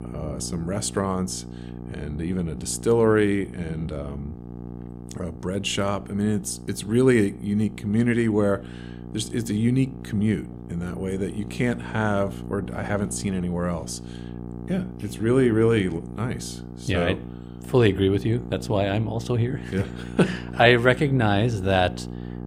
uh, some restaurants and even a distillery and um, a bread shop. I mean, it's it's really a unique community where there's it's a unique commute in that way that you can't have or I haven't seen anywhere else. Yeah, it's really, really nice. So, yeah, I fully agree with you. That's why I'm also here. Yeah. I recognize that.